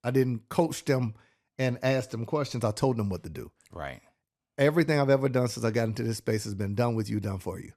i didn't coach them and ask them questions i told them what to do right everything i've ever done since i got into this space has been done with you done for you